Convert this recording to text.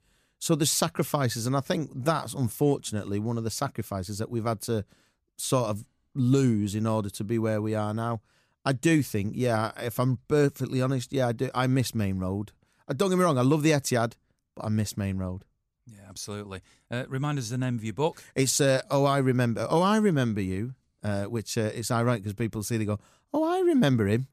So the sacrifices, and I think that's unfortunately one of the sacrifices that we've had to sort of lose in order to be where we are now. I do think, yeah, if I'm perfectly honest, yeah, I do. I miss Main Road. Don't get me wrong, I love the Etihad, but I miss Main Road. Yeah, absolutely. Uh, remind us of the name of your book. It's uh, oh, I remember. Oh, I remember you, uh, which uh, it's ironic because people see they go. Oh, I remember him.